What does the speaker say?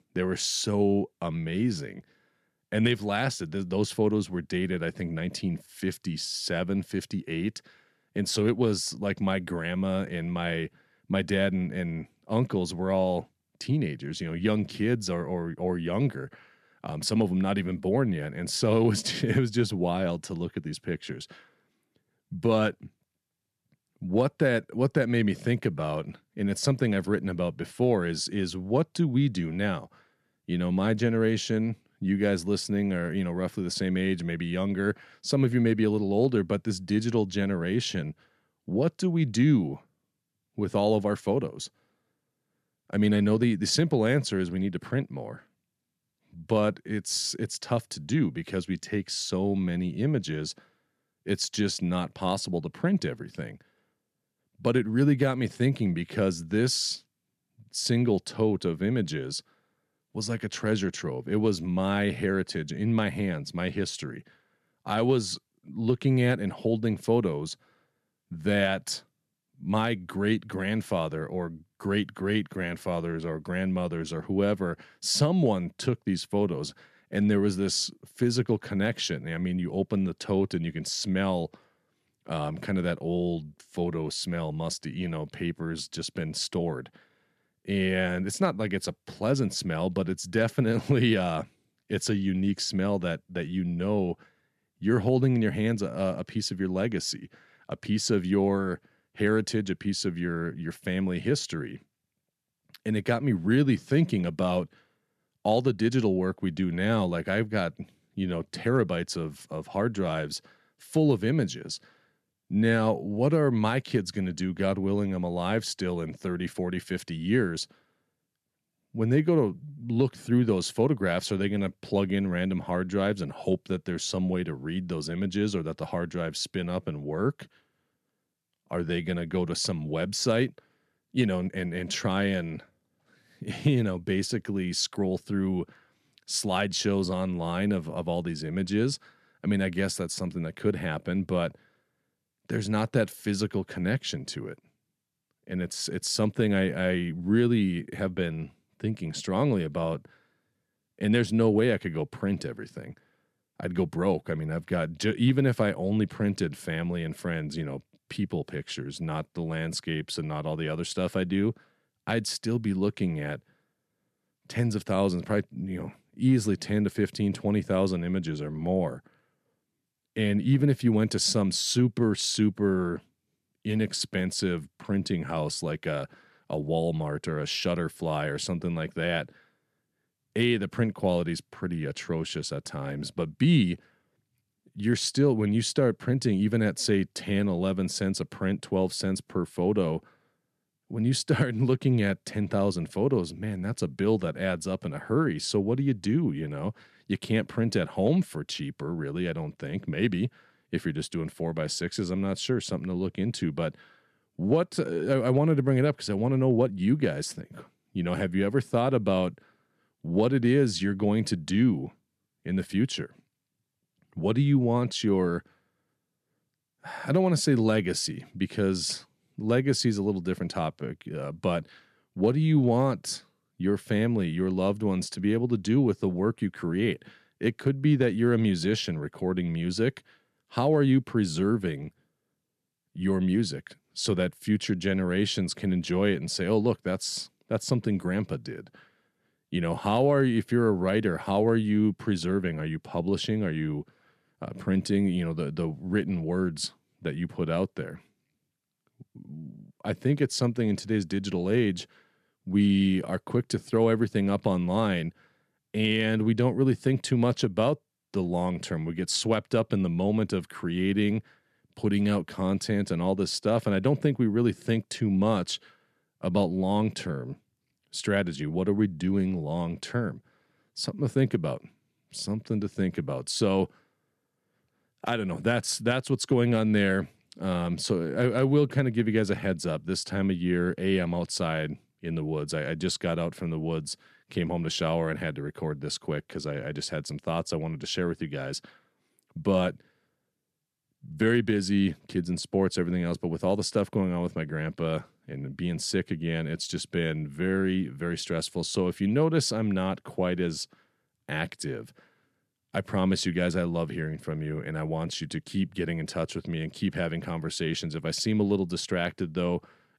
They were so amazing. And they've lasted. Those photos were dated, I think, 1957 58 and so it was like my grandma and my my dad and, and uncles were all teenagers, you know, young kids or or, or younger. Um, some of them not even born yet, and so it was it was just wild to look at these pictures. But what that what that made me think about, and it's something I've written about before, is is what do we do now? You know, my generation you guys listening are you know roughly the same age maybe younger some of you may be a little older but this digital generation what do we do with all of our photos i mean i know the, the simple answer is we need to print more but it's it's tough to do because we take so many images it's just not possible to print everything but it really got me thinking because this single tote of images was like a treasure trove. It was my heritage in my hands, my history. I was looking at and holding photos that my great grandfather or great great grandfathers or grandmothers or whoever someone took these photos, and there was this physical connection. I mean, you open the tote and you can smell um, kind of that old photo smell, musty, you know, papers just been stored and it's not like it's a pleasant smell but it's definitely uh it's a unique smell that that you know you're holding in your hands a, a piece of your legacy a piece of your heritage a piece of your your family history and it got me really thinking about all the digital work we do now like i've got you know terabytes of of hard drives full of images now, what are my kids gonna do? God willing, I'm alive still in 30, 40, 50 years. When they go to look through those photographs, are they gonna plug in random hard drives and hope that there's some way to read those images or that the hard drives spin up and work? Are they gonna go to some website, you know, and and try and, you know, basically scroll through slideshows online of of all these images? I mean, I guess that's something that could happen, but there's not that physical connection to it. And it's, it's something I, I really have been thinking strongly about and there's no way I could go print everything. I'd go broke. I mean, I've got, even if I only printed family and friends, you know, people pictures, not the landscapes and not all the other stuff I do, I'd still be looking at tens of thousands, probably, you know, easily 10 to 15, 20,000 images or more and even if you went to some super super inexpensive printing house like a a Walmart or a Shutterfly or something like that a the print quality is pretty atrocious at times but b you're still when you start printing even at say 10 11 cents a print 12 cents per photo when you start looking at ten thousand photos, man, that's a bill that adds up in a hurry. So what do you do? You know, you can't print at home for cheaper, really. I don't think. Maybe if you're just doing four by sixes, I'm not sure. Something to look into. But what uh, I wanted to bring it up because I want to know what you guys think. You know, have you ever thought about what it is you're going to do in the future? What do you want your? I don't want to say legacy because. Legacy is a little different topic, uh, but what do you want your family, your loved ones, to be able to do with the work you create? It could be that you're a musician recording music. How are you preserving your music so that future generations can enjoy it and say, "Oh, look, that's that's something Grandpa did." You know, how are you, if you're a writer, how are you preserving? Are you publishing? Are you uh, printing? You know, the, the written words that you put out there. I think it's something in today's digital age we are quick to throw everything up online and we don't really think too much about the long term we get swept up in the moment of creating putting out content and all this stuff and I don't think we really think too much about long term strategy what are we doing long term something to think about something to think about so I don't know that's that's what's going on there um, so I, I will kind of give you guys a heads up. This time of year, AM outside in the woods. I, I just got out from the woods, came home to shower, and had to record this quick because I, I just had some thoughts I wanted to share with you guys. But very busy, kids in sports, everything else. But with all the stuff going on with my grandpa and being sick again, it's just been very, very stressful. So if you notice, I'm not quite as active. I promise you guys, I love hearing from you, and I want you to keep getting in touch with me and keep having conversations. If I seem a little distracted, though,